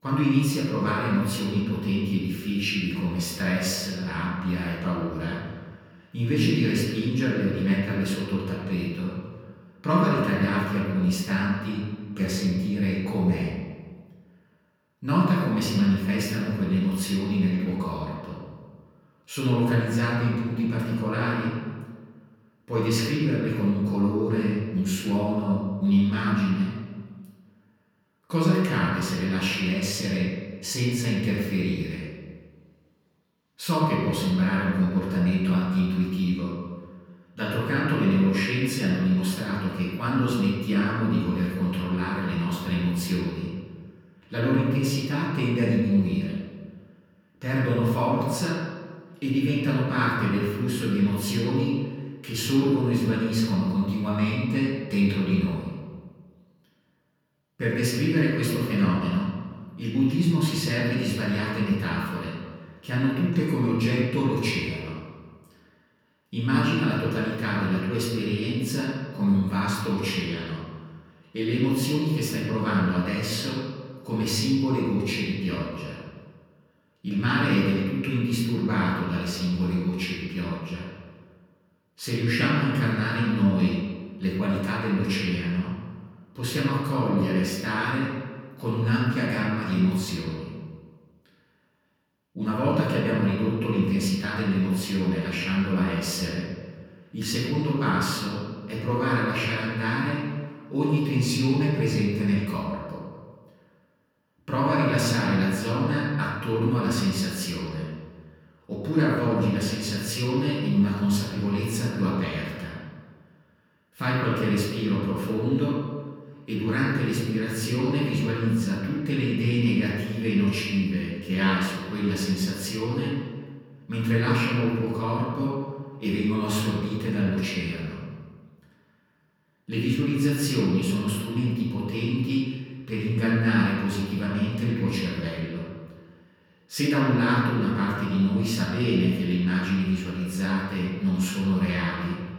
Quando inizi a provare emozioni potenti e difficili come stress, rabbia e paura, invece di respingerle o di metterle sotto il tappeto, prova a ritagliarti alcuni istanti per sentire com'è. Nota come si manifestano quelle emozioni nel tuo corpo. Sono localizzate in punti particolari? Puoi descriverle con un colore, un suono, un'immagine? Cosa accade se le lasci essere senza interferire? So che può sembrare un comportamento antintuitivo. D'altro canto le neuroscienze hanno dimostrato che quando smettiamo di voler controllare le nostre emozioni, la loro intensità tende a diminuire, perdono forza e diventano parte del flusso di emozioni che sorgono e svaniscono continuamente dentro di noi. Per descrivere questo fenomeno, il buddismo si serve di svariate metafore, che hanno tutte come oggetto l'oceano. Immagina la totalità della tua esperienza come un vasto oceano e le emozioni che stai provando adesso come singole gocce di pioggia. Il mare è del tutto indisturbato dalle singole gocce di pioggia. Se riusciamo a incarnare in noi le qualità dell'oceano, possiamo accogliere e stare con un'ampia gamma di emozioni. Una volta che abbiamo ridotto l'intensità dell'emozione lasciandola essere, il secondo passo è provare a lasciare andare ogni tensione presente nel corpo. Prova a rilassare la zona attorno alla sensazione, oppure avvolgi la sensazione in una consapevolezza più aperta. Fai qualche respiro profondo e durante l'espirazione visualizza tutte le idee negative e nocive che hai su quella sensazione mentre lasciano il tuo corpo e vengono assorbite dall'oceano. Le visualizzazioni sono strumenti potenti per ingannare positivamente il tuo cervello. Se da un lato una parte di noi sa bene che le immagini visualizzate non sono reali,